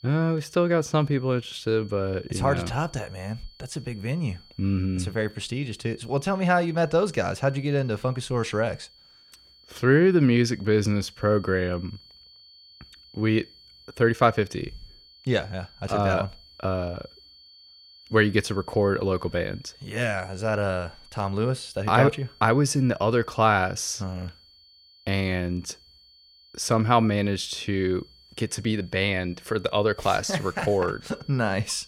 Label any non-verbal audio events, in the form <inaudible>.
uh, we still got some people interested but you it's know. hard to top that man that's a big venue mm-hmm. it's a very prestigious too well tell me how you met those guys how'd you get into funkasaurus rex through the music business program we 3550 yeah yeah i took uh, that one uh where you get to record a local band. Yeah. Is that a uh, Tom Lewis Is that he taught I, you? I was in the other class hmm. and somehow managed to get to be the band for the other class to record. <laughs> nice.